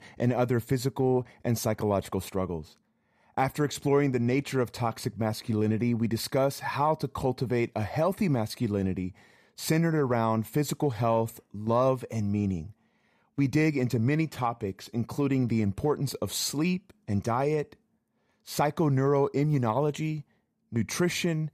and other physical and psychological struggles. After exploring the nature of toxic masculinity, we discuss how to cultivate a healthy masculinity centered around physical health, love and meaning. We dig into many topics, including the importance of sleep and diet, psychoneuroimmunology, nutrition,